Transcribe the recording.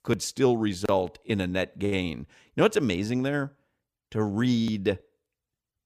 could still result in a net gain. You know what's amazing there? To read